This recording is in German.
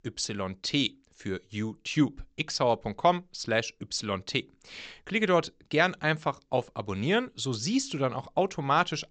Für YouTube xhauer.com yt. Klicke dort gern einfach auf Abonnieren, so siehst du dann auch automatisch